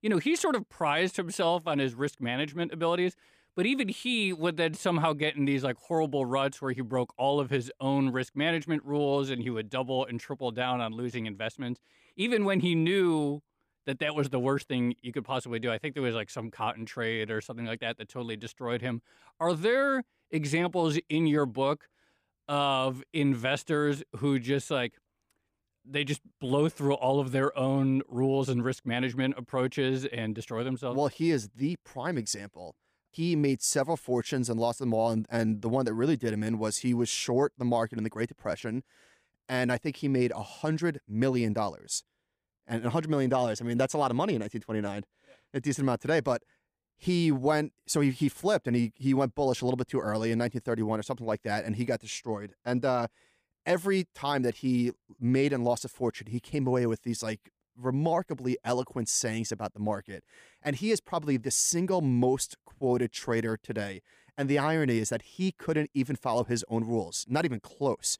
You know, he sort of prized himself on his risk management abilities, but even he would then somehow get in these like horrible ruts where he broke all of his own risk management rules and he would double and triple down on losing investments, even when he knew that that was the worst thing you could possibly do. I think there was like some cotton trade or something like that that totally destroyed him. Are there examples in your book of investors who just like, they just blow through all of their own rules and risk management approaches and destroy themselves. Well, he is the prime example. He made several fortunes and lost them all and, and the one that really did him in was he was short the market in the Great Depression and I think he made a hundred million dollars. And hundred million dollars, I mean that's a lot of money in nineteen twenty nine, a decent amount today, but he went so he he flipped and he, he went bullish a little bit too early in nineteen thirty one or something like that and he got destroyed. And uh Every time that he made and lost a fortune, he came away with these like remarkably eloquent sayings about the market, and he is probably the single most quoted trader today. And the irony is that he couldn't even follow his own rules—not even close.